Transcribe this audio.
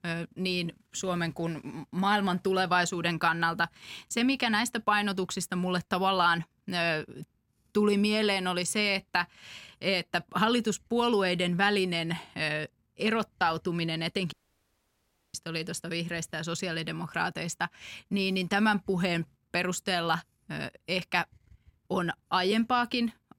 ö, niin Suomen kuin maailman tulevaisuuden kannalta. Se, mikä näistä painotuksista mulle tavallaan ö, tuli mieleen, oli se, että, että hallituspuolueiden välinen ö, erottautuminen, etenkin vasemmistoliitosta, vihreistä ja sosiaalidemokraateista, niin, niin tämän puheen perusteella ö, ehkä on aiempaakin.